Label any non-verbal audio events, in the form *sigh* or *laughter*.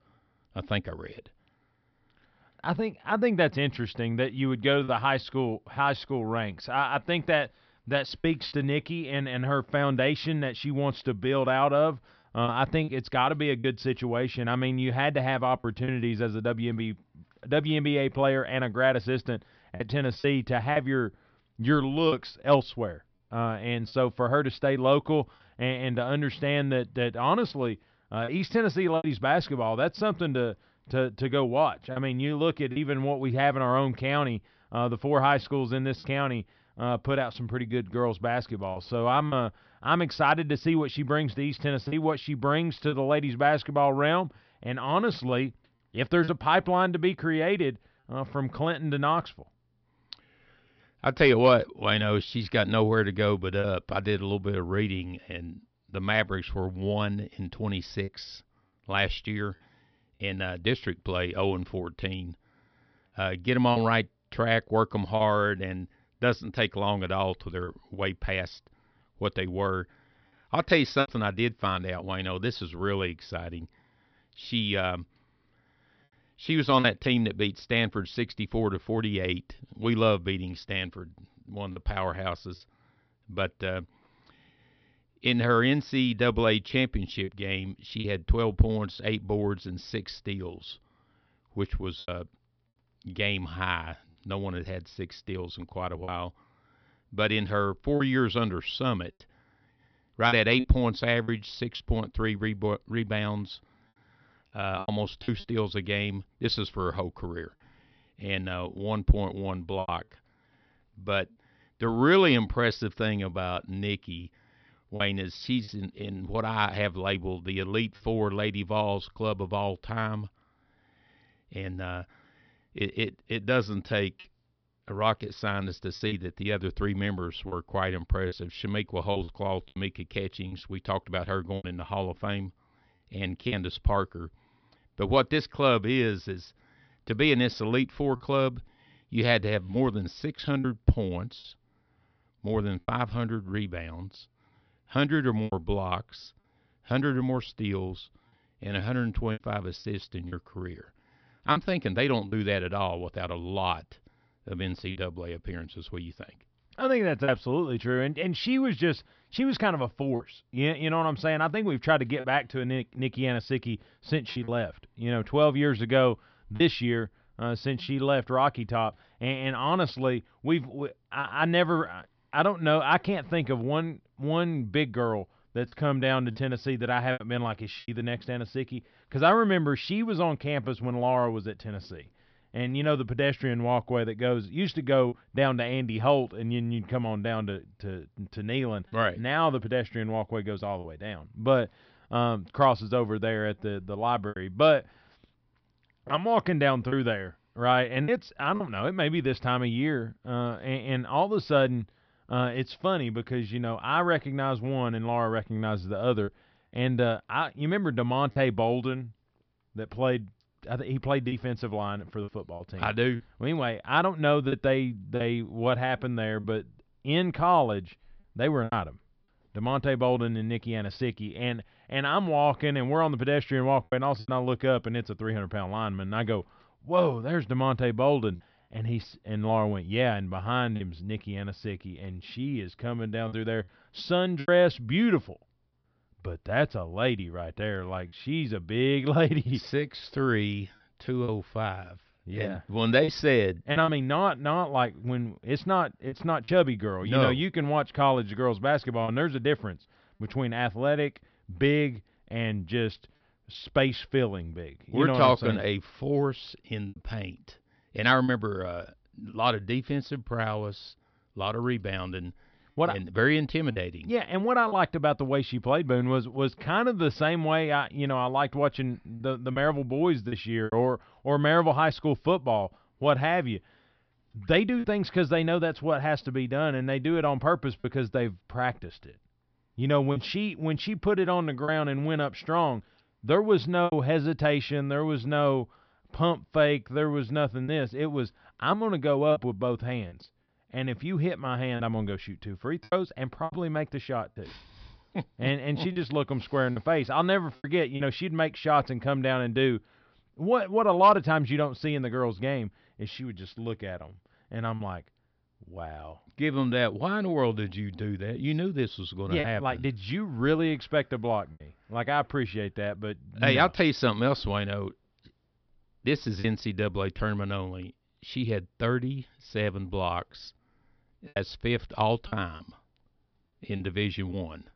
I think I read. I think I think that's interesting that you would go to the high school high school ranks. I, I think that that speaks to Nikki and, and her foundation that she wants to build out of. Uh, I think it's got to be a good situation. I mean, you had to have opportunities as a WNB, WNBA player and a grad assistant at Tennessee to have your your looks elsewhere, uh, and so for her to stay local and, and to understand that that honestly. Uh, east tennessee ladies basketball that's something to to to go watch i mean you look at even what we have in our own county uh, the four high schools in this county uh, put out some pretty good girls basketball so i'm uh, I'm excited to see what she brings to east tennessee what she brings to the ladies basketball realm and honestly if there's a pipeline to be created uh, from clinton to knoxville i'll tell you what i know she's got nowhere to go but up i did a little bit of reading and the Mavericks were one in twenty-six last year in uh, district play, zero and fourteen. Get them on right track, work them hard, and doesn't take long at all to they're way past what they were. I'll tell you something I did find out, Wayne. Oh, this is really exciting. She uh, she was on that team that beat Stanford sixty-four to forty-eight. We love beating Stanford, one of the powerhouses, but. Uh, in her NCAA championship game, she had 12 points, eight boards, and six steals, which was a game high. No one had had six steals in quite a while. But in her four years under Summit, right at eight points average, 6.3 rebounds, uh, almost two steals a game. This is for her whole career, and uh, 1.1 block. But the really impressive thing about Nikki. Wayne is, she's in, in what I have labeled the Elite Four Lady Vols Club of All Time. And uh, it, it, it doesn't take a rocket scientist to see that the other three members were quite impressive Shamiqua Holesclaw, Tamika Catchings. We talked about her going in the Hall of Fame, and Candace Parker. But what this club is, is to be in this Elite Four club, you had to have more than 600 points, more than 500 rebounds. Hundred or more blocks, hundred or more steals, and 125 assists in your career. I'm thinking they don't do that at all without a lot of NCAA appearances. What do you think? I think that's absolutely true. And and she was just she was kind of a force. Yeah, you, you know what I'm saying. I think we've tried to get back to a Nick, Nikki Anasicki since she left. You know, 12 years ago this year, uh, since she left Rocky Top. And, and honestly, we've we, I, I never. I, I don't know. I can't think of one one big girl that's come down to Tennessee that I haven't been like. Is she the next Annisiki? Because I remember she was on campus when Laura was at Tennessee, and you know the pedestrian walkway that goes used to go down to Andy Holt, and then you'd come on down to to, to Right now, the pedestrian walkway goes all the way down, but um, crosses over there at the the library. But I'm walking down through there, right, and it's I don't know. It may be this time of year, uh, and, and all of a sudden. Uh, it's funny because you know, I recognize one and Laura recognizes the other. And uh, I you remember DeMonte Bolden that played I think he played defensive line for the football team. I do. Well, anyway, I don't know that they they what happened there, but in college they were an item. DeMonte Bolden and Nikki Anasicki and, and I'm walking and we're on the pedestrian walkway and all of a sudden I look up and it's a three hundred pound lineman and I go, Whoa, there's DeMonte Bolden and, he's, and laura went yeah and behind him is nikki Anasicki, and she is coming down through there sundressed, beautiful but that's a lady right there like she's a big lady 6'3", 205. Oh, yeah and when they said and i mean not not like when it's not it's not chubby girl you no. know you can watch college girls basketball and there's a difference between athletic big and just space filling big. You we're know talking a force in the paint. And I remember uh, a lot of defensive prowess, a lot of rebounding, what and I, very intimidating. Yeah, and what I liked about the way she played, Boone, was was kind of the same way I, you know, I liked watching the the Maryville boys this year or or Maryville High School football, what have you. They do things because they know that's what has to be done, and they do it on purpose because they've practiced it. You know, when she when she put it on the ground and went up strong, there was no hesitation. There was no. Pump fake. There was nothing this. It was, I'm going to go up with both hands. And if you hit my hand, I'm going to go shoot two free throws and probably make the shot too. *laughs* and and she just look them square in the face. I'll never forget, you know, she'd make shots and come down and do what what a lot of times you don't see in the girls' game is she would just look at them. And I'm like, wow. Give them that. Why in the world did you do that? You knew this was going to yeah, happen. Like, did you really expect to block me? Like, I appreciate that. But hey, know. I'll tell you something else, Wayne know this is NCAA tournament only. She had thirty-seven blocks, as fifth all time in Division One.